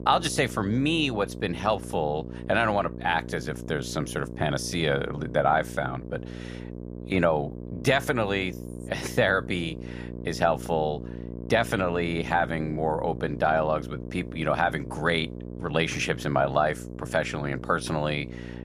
i'll just say for me what's been helpful and i don't want to act as if there's some sort of panacea that i've found but you know definitely therapy is helpful definitely having more open dialogues with people you know having great relationships in my life professionally and personally